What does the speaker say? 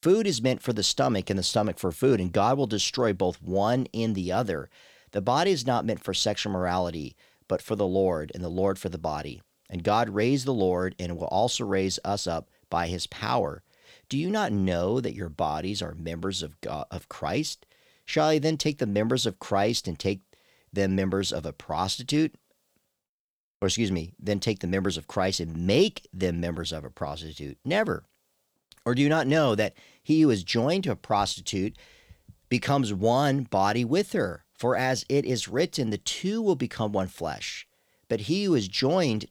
food is meant for the stomach and the stomach for food and god will destroy both one and the other the body is not meant for sexual morality but for the lord and the lord for the body and god raised the lord and will also raise us up by his power do you not know that your bodies are members of, god, of christ shall i then take the members of christ and take them members of a prostitute or excuse me then take the members of christ and make them members of a prostitute never. or do you not know that he who is joined to a prostitute becomes one body with her for as it is written the two will become one flesh. But he who is joined